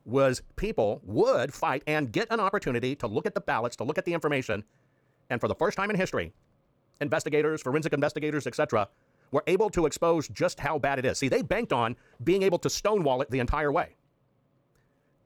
was people would fight and get an opportunity to look at the ballots to look at the information and for the first time in history investigators forensic investigators etc were able to expose just how bad it is see they banked on being able to stonewall it the entire way